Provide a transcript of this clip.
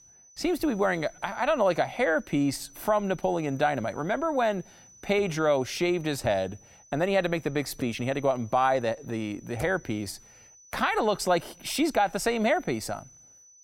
Seems to be wearing, I don't know, like a hairpiece from Napoleon Dynamite. Remember when Pedro shaved his head and then he had to make the big speech and he had to go out and buy the, the, the hairpiece? Kind of looks like she's got the same hairpiece on.